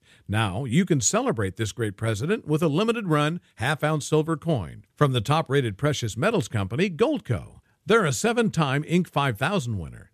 now, you can celebrate this great president with a limited run half-ounce silver coin from the top-rated precious metals company Goldco. They're a seven-time Inc 5000 winner,